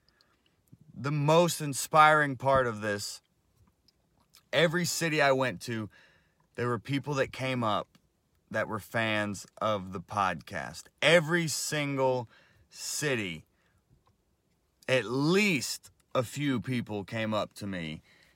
the most inspiring part of this, every city I went to, there were people that came up that were fans of the podcast. Every single City, at least a few people came up to me